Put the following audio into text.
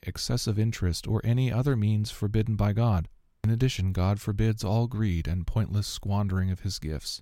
excessive interest, or any other means forbidden by God. In addition, God forbids all greed and pointless squandering of his gifts.